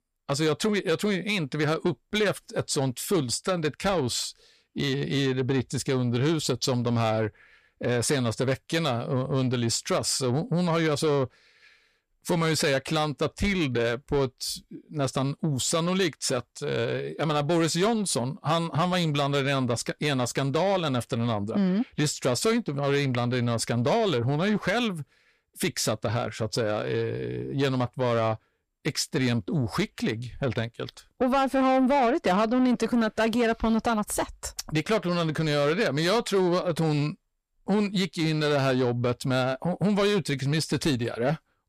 alltså jag, tror, jag tror inte vi har upplevt ett sånt fullständigt kaos i, i det brittiska underhuset som de här senaste veckorna under Liz Strass. Hon har ju alltså, får man ju säga, klantat till det på ett nästan osannolikt sätt. Jag menar Boris Johnson, han, han var inblandad i den ena skandalen efter den andra. Mm. Liz Strass har inte varit inblandad i några skandaler. Hon har ju själv fixat det här, så att säga, genom att vara extremt oskicklig, helt enkelt. Och varför har hon varit det? Hade hon inte kunnat agera på något annat sätt? Det är klart hon hade kunnat göra det, men jag tror att hon hon gick in i det här jobbet med, hon var ju utrikesminister tidigare